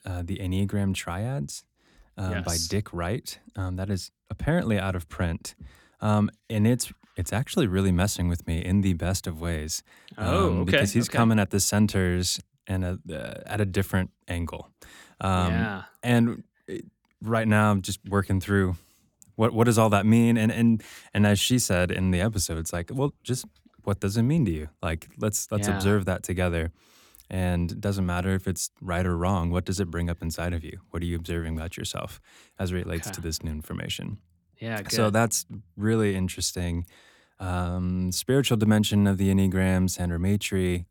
the Enneagram Triads um, yes. by Dick Wright um, that is apparently out of print, um, and it's. It's actually really messing with me in the best of ways. Um, oh, okay, because he's okay. coming at the centers and a, uh, at a different angle. Um, yeah. And right now I'm just working through what what does all that mean and, and and as she said in the episode, it's like, well, just what does it mean to you? like let's let's yeah. observe that together. and it doesn't matter if it's right or wrong. What does it bring up inside of you? What are you observing about yourself as it relates okay. to this new information? Yeah, good. So that's really interesting. Um, Spiritual Dimension of the Enneagram, Sandra Maitrey.